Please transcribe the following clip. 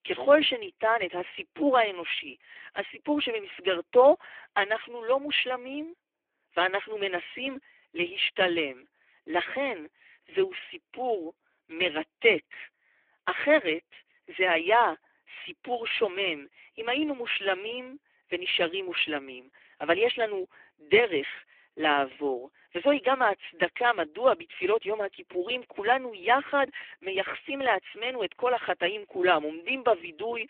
ככל שניתן את הסיפור האנושי, הסיפור שבמסגרתו אנחנו לא מושלמים ואנחנו מנסים להשתלם. לכן זהו סיפור מרתק. אחרת זה היה סיפור שומם, אם היינו מושלמים ונשארים מושלמים. אבל יש לנו דרך לעבור. וזוהי גם ההצדקה מדוע בתפילות יום הכיפורים כולנו יחד מייחסים לעצמנו את כל החטאים כולם. עומדים בווידוי